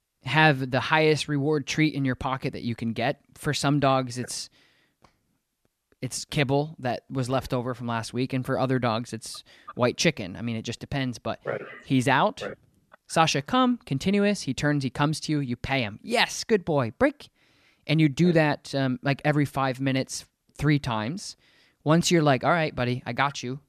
have the highest reward treat in your pocket that you can get for some dogs it's it's kibble that was left over from last week and for other dogs it's white chicken I mean it just depends but right. he's out right. sasha come continuous he turns he comes to you you pay him yes good boy break and you do right. that um, like every five minutes three times once you're like all right buddy I got you